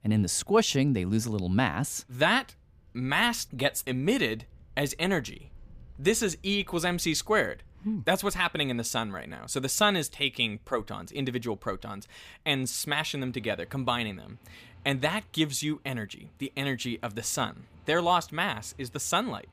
and in the squishing they lose a little mass that mass gets emitted as energy this is e equals mc squared that's what's happening in the sun right now. So the sun is taking protons, individual protons, and smashing them together, combining them. And that gives you energy, the energy of the sun. Their lost mass is the sunlight